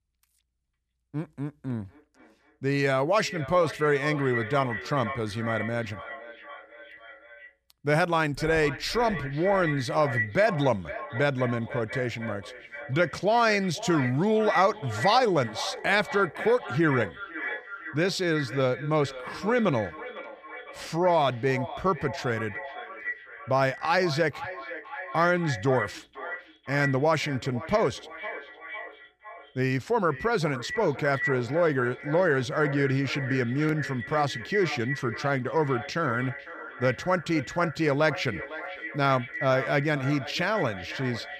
Mm mm mm. The uh, Washington Post very angry with Donald Trump as you might imagine. The headline today Trump warns of bedlam, bedlam in quotation marks, declines to rule out violence after court hearing. This is the most criminal fraud being perpetrated by Isaac Arnsdorf and the Washington Post the former president spoke after his lawyer, lawyers argued he should be immune from prosecution for trying to overturn the 2020 election. Now, uh, again, he challenged, he's,